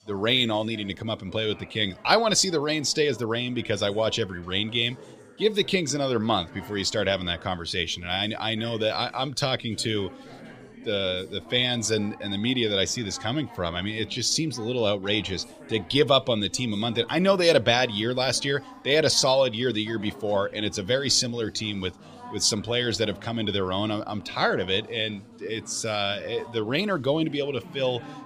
the Rain all needing to come up and play with the Kings. I want to see the Rain stay as the Rain because I watch every Rain game. Give the Kings another month before you start having that conversation. And I I know that I, I'm talking to the the fans and, and the media that I see this coming from. I mean, it just seems a little outrageous to give up on the team a month. And I know they had a bad year last year. They had a solid year the year before, and it's a very similar team with with some players that have come into their own, I'm, I'm tired of it, and it's uh, it, the rain. Are going to be able to fill